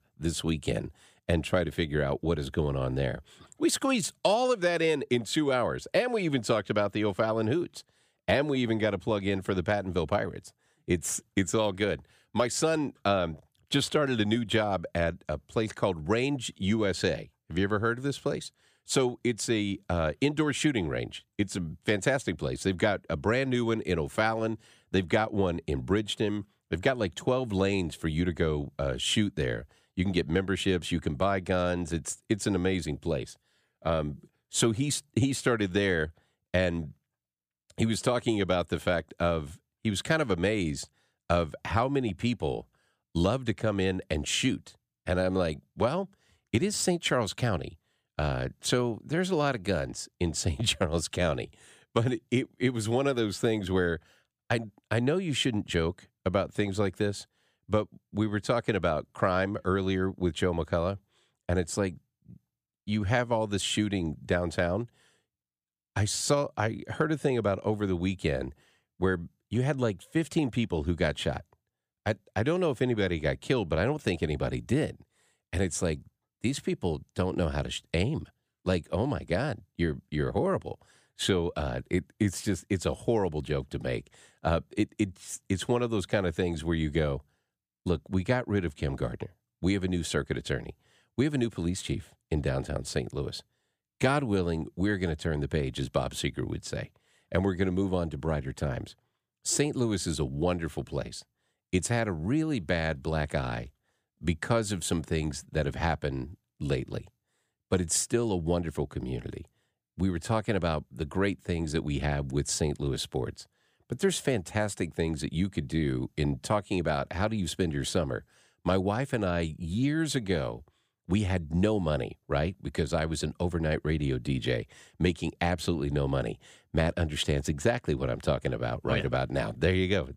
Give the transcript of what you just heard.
this weekend. And try to figure out what is going on there. We squeezed all of that in in two hours. And we even talked about the O'Fallon Hoots. And we even got a plug in for the Pattonville Pirates. It's it's all good. My son um, just started a new job at a place called Range USA. Have you ever heard of this place? So it's an uh, indoor shooting range, it's a fantastic place. They've got a brand new one in O'Fallon, they've got one in Bridgeton. They've got like 12 lanes for you to go uh, shoot there. You can get memberships. You can buy guns. It's it's an amazing place. Um, so he's he started there, and he was talking about the fact of he was kind of amazed of how many people love to come in and shoot. And I'm like, well, it is St. Charles County, uh, so there's a lot of guns in St. Charles County. But it it was one of those things where I I know you shouldn't joke about things like this. But we were talking about crime earlier with Joe McCullough, and it's like you have all this shooting downtown. I saw, I heard a thing about over the weekend where you had like fifteen people who got shot. I I don't know if anybody got killed, but I don't think anybody did. And it's like these people don't know how to aim. Like, oh my god, you're you're horrible. So uh, it it's just it's a horrible joke to make. Uh, it it's it's one of those kind of things where you go. Look, we got rid of Kim Gardner. We have a new circuit attorney. We have a new police chief in downtown St. Louis. God willing, we're going to turn the page, as Bob Seger would say, and we're going to move on to brighter times. St. Louis is a wonderful place. It's had a really bad black eye because of some things that have happened lately, but it's still a wonderful community. We were talking about the great things that we have with St. Louis sports. But there's fantastic things that you could do in talking about how do you spend your summer? My wife and I years ago, we had no money, right? Because I was an overnight radio DJ making absolutely no money. Matt understands exactly what I'm talking about right yeah. about now. There you go.